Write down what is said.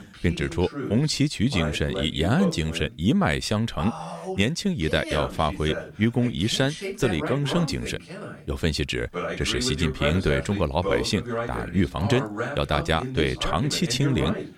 并指出，红旗渠精神与延安精神一脉相承，年轻一代要发挥愚公移山、自力更生精神。有分析指，这是习近平对中国老百姓打预防针，要大家对长期清零